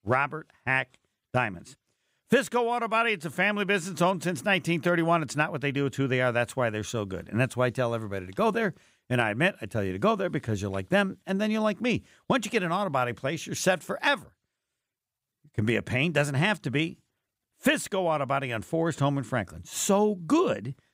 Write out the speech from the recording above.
Robert Hack Diamonds. Fisco Autobody, it's a family business owned since 1931. It's not what they do, it's who they are. That's why they're so good. And that's why I tell everybody to go there. And I admit, I tell you to go there because you'll like them and then you'll like me. Once you get an Autobody place, you're set forever. It can be a pain, doesn't have to be. Fisco Autobody on Forest, Home, and Franklin. So good